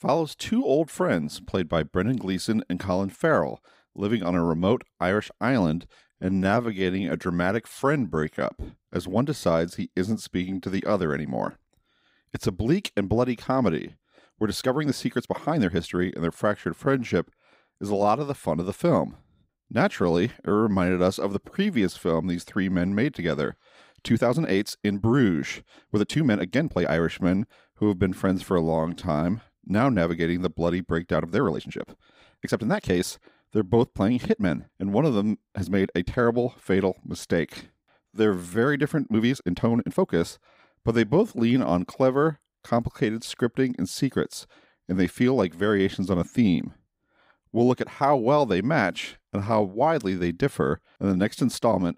follows two old friends, played by Brendan Gleeson and Colin Farrell, living on a remote Irish island and navigating a dramatic friend breakup, as one decides he isn't speaking to the other anymore. It's a bleak and bloody comedy where discovering the secrets behind their history and their fractured friendship is a lot of the fun of the film naturally it reminded us of the previous film these three men made together 2008's in bruges where the two men again play irishmen who have been friends for a long time now navigating the bloody breakdown of their relationship except in that case they're both playing hitmen and one of them has made a terrible fatal mistake they're very different movies in tone and focus but they both lean on clever, complicated scripting and secrets, and they feel like variations on a theme. We'll look at how well they match and how widely they differ in the next installment